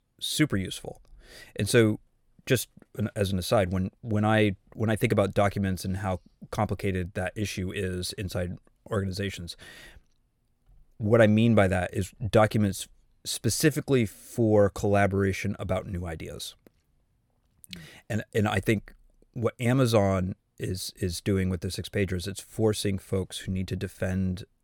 super useful. And so just as an aside, when when I when I think about documents and how complicated that issue is inside organizations, what I mean by that is documents specifically for collaboration about new ideas mm-hmm. and and i think what amazon is is doing with the six pagers it's forcing folks who need to defend